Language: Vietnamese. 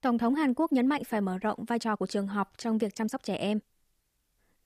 Tổng thống Hàn Quốc nhấn mạnh phải mở rộng vai trò của trường học trong việc chăm sóc trẻ em.